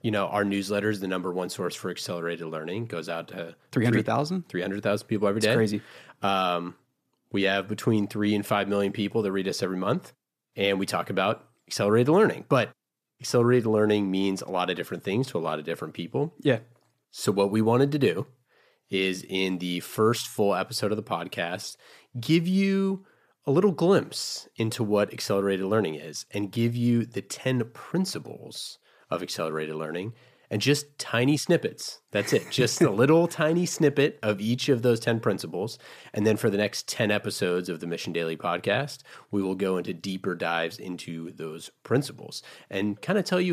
you know, our newsletter is the number one source for accelerated learning. goes out to... 300,000? 300, three, 300,000 people every That's day. crazy. Um, we have between three and five million people that read us every month, and we talk about accelerated learning. But accelerated learning means a lot of different things to a lot of different people. Yeah. So what we wanted to do is, in the first full episode of the podcast, give you a little glimpse into what accelerated learning is and give you the 10 principles of accelerated learning and just tiny snippets that's it just a little tiny snippet of each of those 10 principles and then for the next 10 episodes of the mission daily podcast we will go into deeper dives into those principles and kind of tell